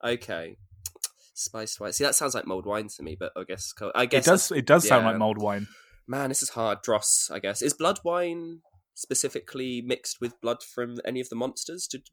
Okay, Spiced wine. See, that sounds like mold wine to me. But I guess I guess it does. It, it does yeah. sound like mold wine. Man, this is hard. Dross. I guess is blood wine. Specifically mixed with blood from any of the monsters? Do,